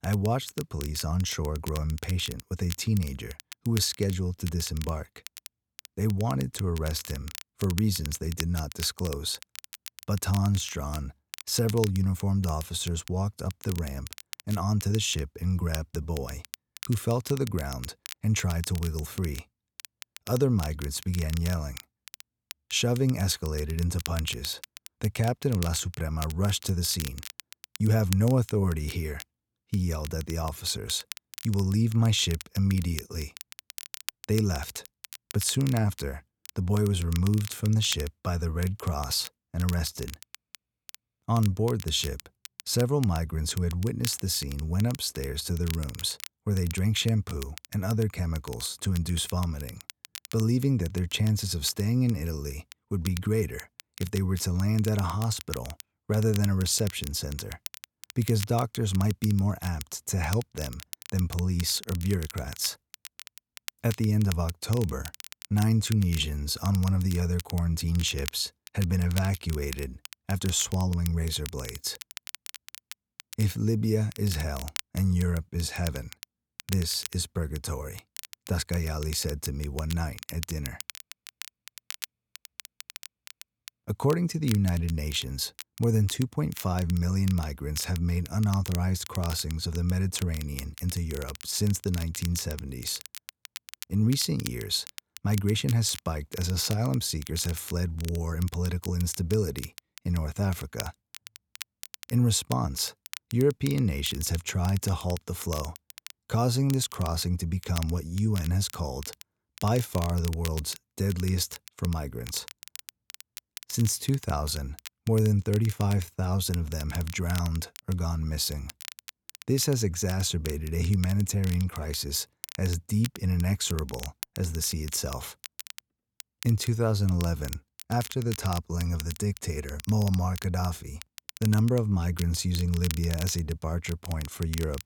I watched the police on shore grow impatient with a teenager. Who was scheduled to disembark? They wanted to arrest him for reasons they did not disclose. Batons drawn, several uniformed officers walked up the ramp and onto the ship and grabbed the boy, who fell to the ground and tried to wiggle free. Other migrants began yelling. Shoving escalated into punches. The captain of La Suprema rushed to the scene. You have no authority here, he yelled at the officers. You will leave my ship immediately. They left, but soon after, the boy was removed from the ship by the Red Cross and arrested. On board the ship, several migrants who had witnessed the scene went upstairs to their rooms, where they drank shampoo and other chemicals to induce vomiting, believing that their chances of staying in Italy would be greater if they were to land at a hospital rather than a reception center, because doctors might be more apt to help them than police or bureaucrats. At the end of October, nine Tunisians on one of the other quarantine ships had been evacuated after swallowing razor blades. If Libya is hell and Europe is heaven, this is purgatory, Taskayali said to me one night at dinner. According to the United Nations, more than 2.5 million migrants have made unauthorized crossings of the Mediterranean into Europe since the 1970s. In recent years, migration has spiked as asylum seekers have fled war and political instability in North Africa. In response, European nations have tried to halt the flow, causing this crossing to become what UN has called by far the world's deadliest for migrants. Since 2000, more than 35,000 of them have drowned or gone missing. This has exacerbated a humanitarian crisis as deep and inexorable as the sea itself in 2011 after the toppling of the dictator moammar gaddafi the number of migrants using libya as a departure point for